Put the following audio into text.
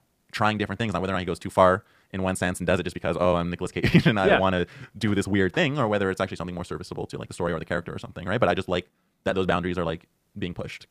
trying different things. Not whether or not he goes too far in one sense and does it just because. Oh, I'm Nicholas Cage, and I yeah. want to. Do this weird thing, or whether it's actually something more serviceable to like the story or the character or something, right? But I just like that those boundaries are like being pushed